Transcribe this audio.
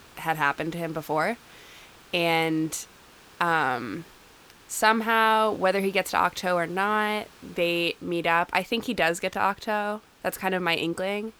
had happened to him before, and. um somehow whether he gets to octo or not they meet up i think he does get to octo that's kind of my inkling